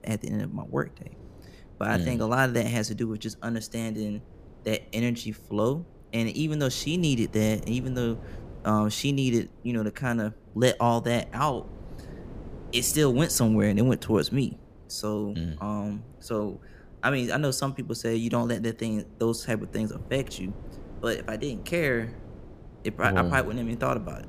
at the end of my workday. But I mm. think a lot of that has to do with just understanding that energy flow. And even though she needed that, and even though um, she needed, you know, to kind of let all that out, it still went somewhere, and it went towards me. So, mm. um, so I mean, I know some people say you don't let that thing, those type of things affect you, but if I didn't care, it, well. I probably wouldn't have even thought about it.